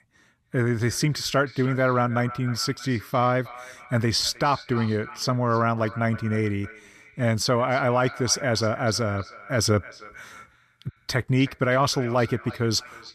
that. They seem to start doing that around 1965 and they stopped doing it somewhere around like 1980. And so I, I like this as a, as a, as a technique, but I also like it because